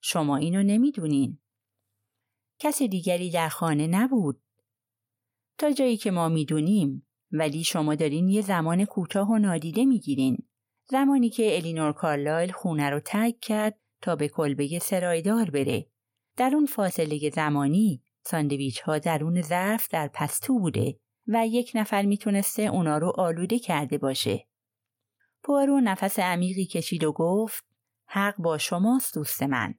شما اینو نمیدونین. کس دیگری در خانه نبود. تا جایی که ما میدونیم ولی شما دارین یه زمان کوتاه و نادیده میگیرین. زمانی که الینور کارلایل خونه رو تک کرد تا به کلبه سرایدار بره. در اون فاصله زمانی ساندویچ ها در ظرف در پستو بوده و یک نفر میتونسته اونا رو آلوده کرده باشه. پارو نفس عمیقی کشید و گفت حق با شماست دوست من.